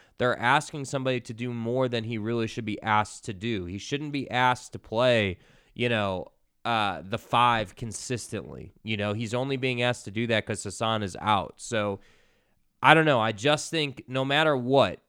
they're asking somebody to do more than he really should be asked to do he shouldn't be asked to play you know uh, the 5 consistently you know he's only being asked to do that cuz Sasan is out so I don't know. I just think no matter what,